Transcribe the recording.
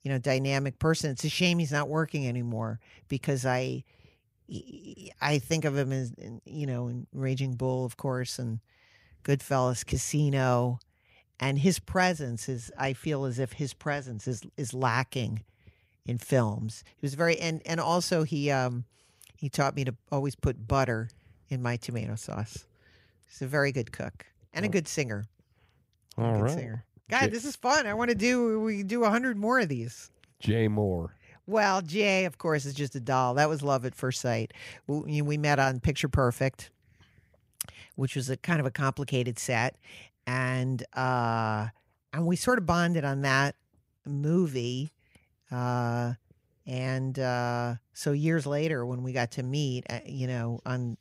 you know dynamic person. It's a shame he's not working anymore because I I think of him as you know in Raging Bull, of course, and Goodfellas, Casino, and his presence is. I feel as if his presence is is lacking in films. He was very and, and also he um, he taught me to always put butter in my tomato sauce. He's a very good cook and a good singer. All good right. Singer. God, J- this is fun. I want to do we do a 100 more of these. Jay Moore. Well, Jay, of course, is just a doll. That was love at first sight. We we met on Picture Perfect, which was a kind of a complicated set and uh and we sort of bonded on that movie. Uh and uh so years later when we got to meet you know on